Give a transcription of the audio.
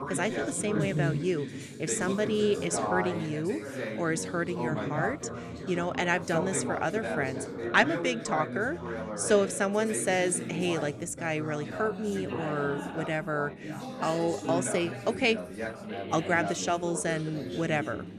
cuz i feel the same mm-hmm. way about you if somebody is hurting you or is hurting your mm-hmm. heart you know and i've done this for other friends i'm a big talker so if someone says hey like this guy really hurt me or whatever i'll i'll say okay I'll grab the shovels and whatever,